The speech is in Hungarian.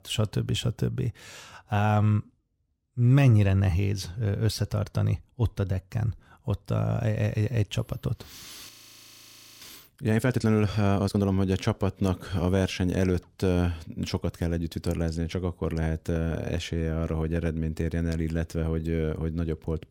stb. stb. Mennyire nehéz összetartani ott a dekken, ott egy csapatot? Ja, én feltétlenül azt gondolom, hogy a csapatnak a verseny előtt sokat kell együtt vitorlázni, csak akkor lehet esélye arra, hogy eredményt érjen el, illetve hogy, hogy nagyobb